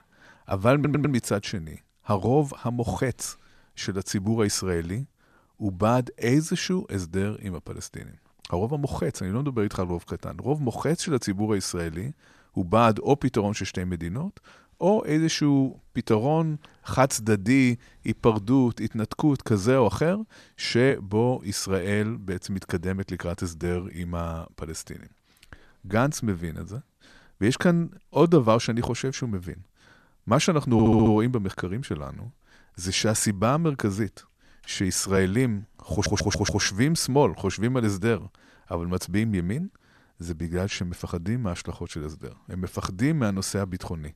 אבל מצד שני, הרוב המוחץ... של הציבור הישראלי הוא בעד איזשהו הסדר עם הפלסטינים. הרוב המוחץ, אני לא מדבר איתך על רוב קטן, רוב מוחץ של הציבור הישראלי הוא בעד או פתרון של שתי מדינות, או איזשהו פתרון חד צדדי, היפרדות, התנתקות כזה או אחר, שבו ישראל בעצם מתקדמת לקראת הסדר עם הפלסטינים. גנץ מבין את זה, ויש כאן עוד דבר שאני חושב שהוא מבין. מה שאנחנו רואים במחקרים שלנו, זה שהסיבה המרכזית שישראלים חושבים שמאל, חושבים על הסדר, אבל מצביעים ימין, זה בגלל שהם מפחדים מההשלכות של הסדר. הם מפחדים מהנושא הביטחוני.